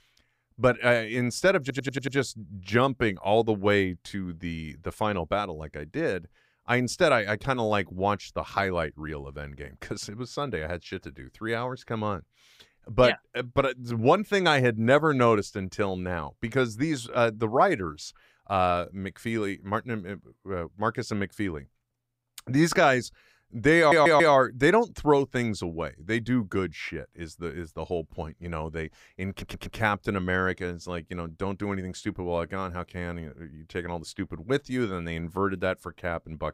But uh, instead of just jumping all the way to the, the final battle like I did, I instead I, I kind of like watched the highlight reel of Endgame because it was Sunday. I had shit to do. Three hours, come on! But yeah. uh, but uh, one thing I had never noticed until now because these uh the writers uh, McFeely Martin and, uh, Marcus and McFeely these guys they are they don't throw things away they do good shit is the is the whole point you know they in captain america it's like you know don't do anything stupid while i am gone how can you taking all the stupid with you then they inverted that for cap and